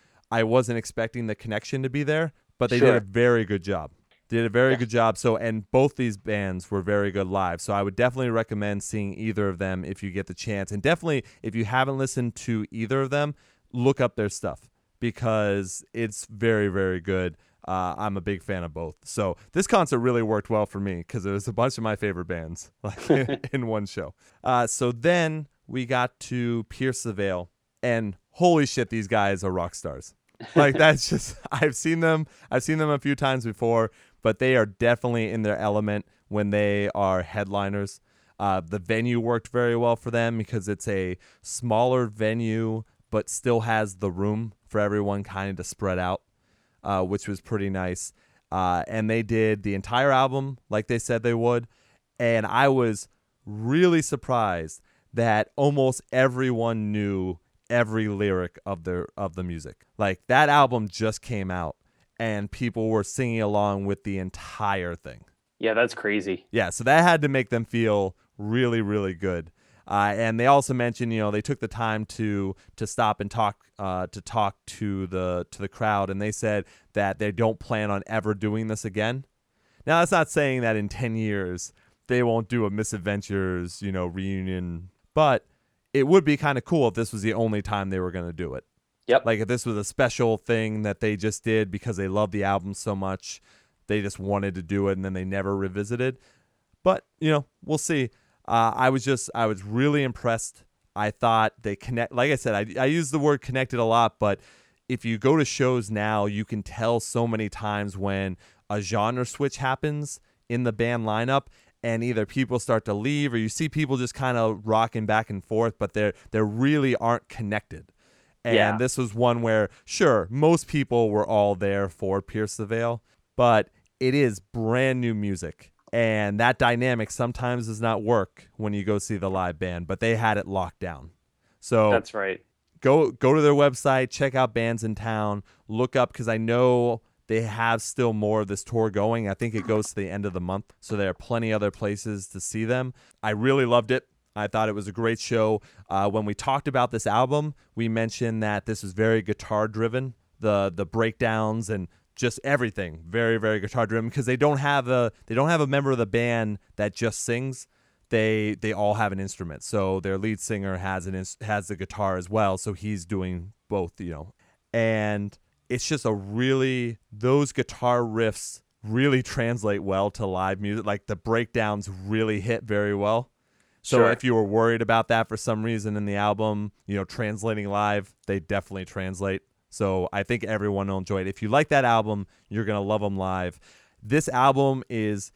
I wasn't expecting the connection to be there, but they sure. did a very good job. Did a very good job. So, and both these bands were very good live. So, I would definitely recommend seeing either of them if you get the chance. And definitely, if you haven't listened to either of them, look up their stuff because it's very, very good. Uh, I'm a big fan of both. So, this concert really worked well for me because it was a bunch of my favorite bands like, in one show. Uh, so, then we got to Pierce the Veil. And holy shit, these guys are rock stars. like, that's just, I've seen them. I've seen them a few times before, but they are definitely in their element when they are headliners. Uh, the venue worked very well for them because it's a smaller venue, but still has the room for everyone kind of to spread out, uh, which was pretty nice. Uh, and they did the entire album like they said they would. And I was really surprised that almost everyone knew every lyric of their of the music like that album just came out and people were singing along with the entire thing yeah that's crazy yeah so that had to make them feel really really good uh, and they also mentioned you know they took the time to to stop and talk uh, to talk to the to the crowd and they said that they don't plan on ever doing this again now that's not saying that in 10 years they won't do a misadventures you know reunion but it would be kind of cool if this was the only time they were going to do it. Yep. Like if this was a special thing that they just did because they loved the album so much, they just wanted to do it and then they never revisited. But, you know, we'll see. Uh, I was just, I was really impressed. I thought they connect. Like I said, I, I use the word connected a lot, but if you go to shows now, you can tell so many times when a genre switch happens in the band lineup and either people start to leave or you see people just kind of rocking back and forth but they they really aren't connected. And yeah. this was one where sure most people were all there for Pierce the Veil, but it is brand new music and that dynamic sometimes does not work when you go see the live band, but they had it locked down. So That's right. Go go to their website, check out bands in town, look up cuz I know they have still more of this tour going. I think it goes to the end of the month, so there are plenty other places to see them. I really loved it. I thought it was a great show. Uh, when we talked about this album, we mentioned that this was very guitar driven. The the breakdowns and just everything very very guitar driven because they don't have a they don't have a member of the band that just sings. They they all have an instrument. So their lead singer has an in, has the guitar as well. So he's doing both. You know and. It's just a really, those guitar riffs really translate well to live music. Like the breakdowns really hit very well. Sure. So if you were worried about that for some reason in the album, you know, translating live, they definitely translate. So I think everyone will enjoy it. If you like that album, you're going to love them live. This album is